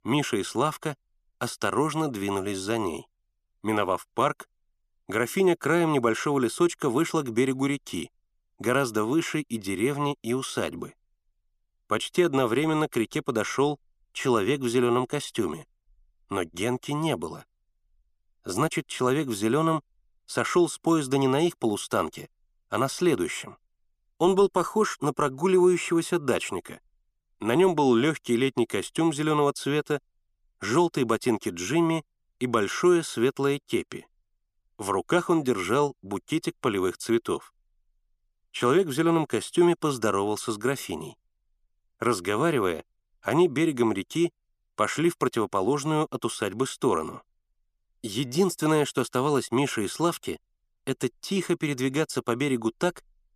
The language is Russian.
Миша и Славка осторожно двинулись за ней. Миновав парк, графиня краем небольшого лесочка вышла к берегу реки, гораздо выше и деревни, и усадьбы. Почти одновременно к реке подошел человек в зеленом костюме но Генки не было. Значит, человек в зеленом сошел с поезда не на их полустанке, а на следующем. Он был похож на прогуливающегося дачника. На нем был легкий летний костюм зеленого цвета, желтые ботинки Джимми и большое светлое тепи. В руках он держал букетик полевых цветов. Человек в зеленом костюме поздоровался с графиней. Разговаривая, они берегом реки Пошли в противоположную от усадьбы сторону. Единственное, что оставалось Мише и Славке, это тихо передвигаться по берегу так,